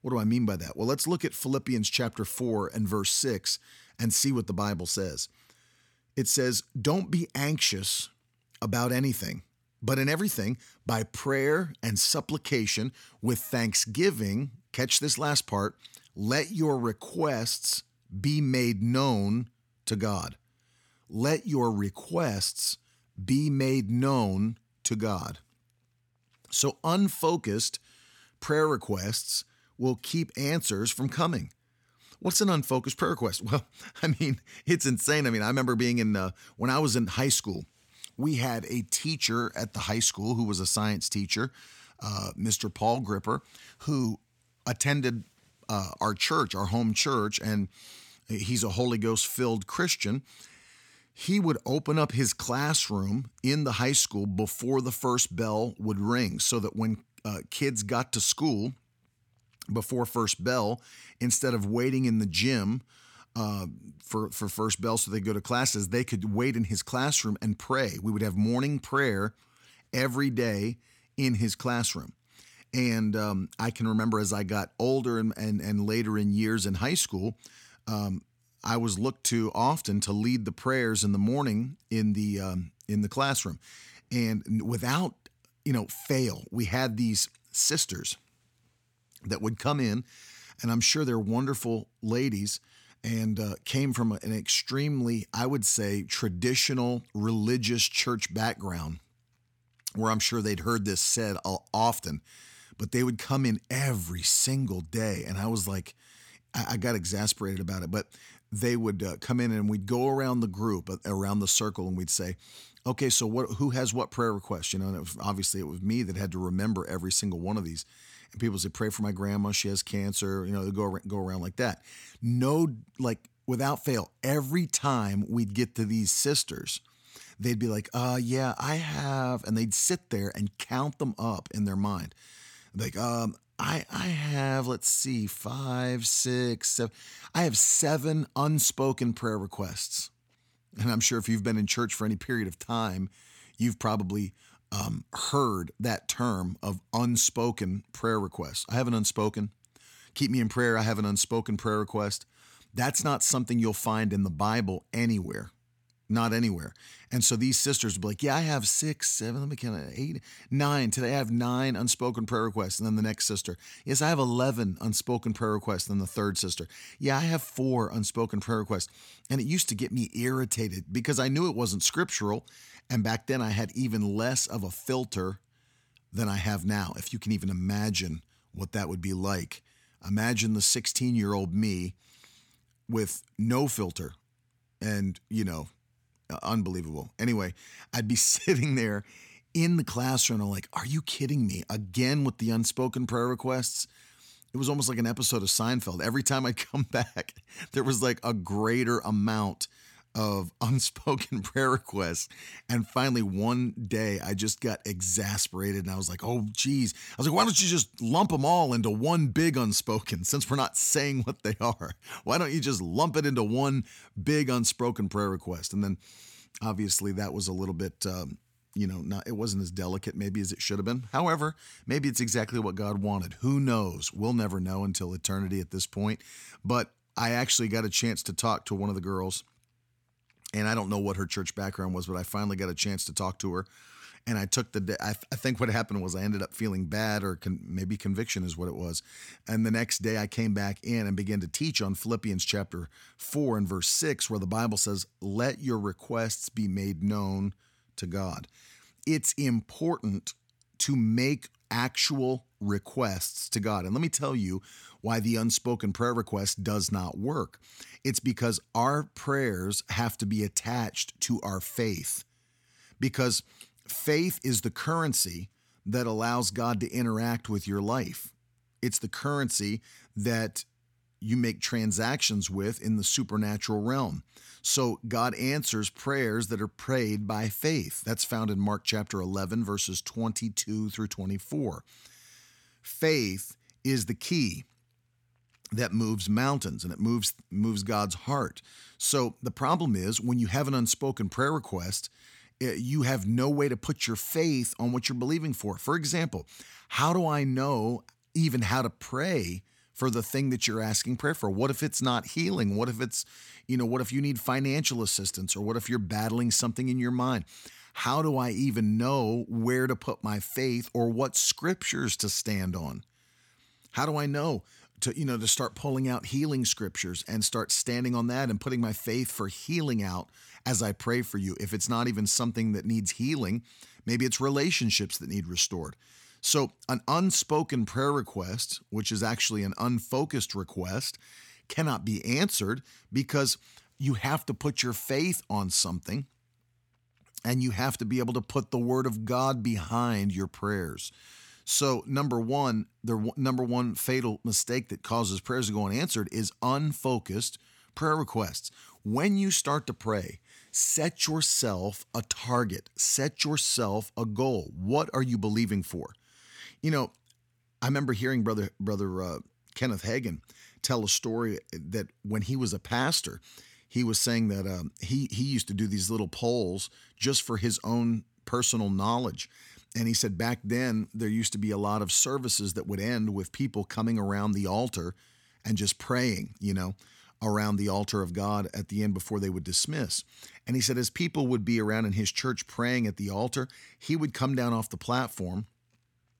What do I mean by that? Well, let's look at Philippians chapter four and verse six and see what the Bible says. It says, Don't be anxious about anything, but in everything, by prayer and supplication with thanksgiving. Catch this last part. Let your requests be made known to God. Let your requests be made known to God. So, unfocused prayer requests will keep answers from coming. What's an unfocused prayer request? Well, I mean, it's insane. I mean, I remember being in the, when I was in high school, we had a teacher at the high school who was a science teacher, uh, Mr. Paul Gripper, who attended uh, our church, our home church and he's a holy Ghost filled Christian. he would open up his classroom in the high school before the first bell would ring so that when uh, kids got to school before first bell instead of waiting in the gym uh, for, for first bell so they go to classes they could wait in his classroom and pray. We would have morning prayer every day in his classroom. And um, I can remember as I got older and and, and later in years in high school um, I was looked to often to lead the prayers in the morning in the um, in the classroom and without you know fail, we had these sisters that would come in and I'm sure they're wonderful ladies and uh, came from an extremely I would say traditional religious church background where I'm sure they'd heard this said often. But they would come in every single day, and I was like, I, I got exasperated about it. But they would uh, come in, and we'd go around the group, uh, around the circle, and we'd say, "Okay, so what? Who has what prayer request?" You know, and it was, obviously it was me that had to remember every single one of these. And people would say, "Pray for my grandma; she has cancer." You know, they'd go around, go around like that. No, like without fail, every time we'd get to these sisters, they'd be like, uh, yeah, I have," and they'd sit there and count them up in their mind. Like um, I, I have let's see five, six, seven. I have seven unspoken prayer requests, and I'm sure if you've been in church for any period of time, you've probably um, heard that term of unspoken prayer requests. I have an unspoken. Keep me in prayer. I have an unspoken prayer request. That's not something you'll find in the Bible anywhere. Not anywhere. And so these sisters would be like, yeah, I have six, seven, let me count eight, nine. Today I have nine unspoken prayer requests, and then the next sister. Yes, I have 11 unspoken prayer requests, and then the third sister. Yeah, I have four unspoken prayer requests. And it used to get me irritated because I knew it wasn't scriptural. And back then I had even less of a filter than I have now. If you can even imagine what that would be like, imagine the 16 year old me with no filter and, you know, Unbelievable. Anyway, I'd be sitting there in the classroom. I'm like, "Are you kidding me?" Again with the unspoken prayer requests. It was almost like an episode of Seinfeld. Every time I come back, there was like a greater amount. Of unspoken prayer requests. And finally, one day, I just got exasperated and I was like, oh, geez. I was like, why don't you just lump them all into one big unspoken? Since we're not saying what they are, why don't you just lump it into one big unspoken prayer request? And then, obviously, that was a little bit, um, you know, not, it wasn't as delicate maybe as it should have been. However, maybe it's exactly what God wanted. Who knows? We'll never know until eternity at this point. But I actually got a chance to talk to one of the girls. And I don't know what her church background was, but I finally got a chance to talk to her. And I took the day, I, th- I think what happened was I ended up feeling bad, or con- maybe conviction is what it was. And the next day, I came back in and began to teach on Philippians chapter four and verse six, where the Bible says, Let your requests be made known to God. It's important to make Actual requests to God. And let me tell you why the unspoken prayer request does not work. It's because our prayers have to be attached to our faith. Because faith is the currency that allows God to interact with your life, it's the currency that you make transactions with in the supernatural realm so god answers prayers that are prayed by faith that's found in mark chapter 11 verses 22 through 24 faith is the key that moves mountains and it moves moves god's heart so the problem is when you have an unspoken prayer request you have no way to put your faith on what you're believing for for example how do i know even how to pray for the thing that you're asking prayer for what if it's not healing what if it's you know what if you need financial assistance or what if you're battling something in your mind how do i even know where to put my faith or what scriptures to stand on how do i know to you know to start pulling out healing scriptures and start standing on that and putting my faith for healing out as i pray for you if it's not even something that needs healing maybe it's relationships that need restored so, an unspoken prayer request, which is actually an unfocused request, cannot be answered because you have to put your faith on something and you have to be able to put the word of God behind your prayers. So, number one, the number one fatal mistake that causes prayers to go unanswered is unfocused prayer requests. When you start to pray, set yourself a target, set yourself a goal. What are you believing for? You know, I remember hearing Brother, Brother uh, Kenneth Hagan tell a story that when he was a pastor, he was saying that um, he, he used to do these little polls just for his own personal knowledge. And he said back then, there used to be a lot of services that would end with people coming around the altar and just praying, you know, around the altar of God at the end before they would dismiss. And he said, as people would be around in his church praying at the altar, he would come down off the platform.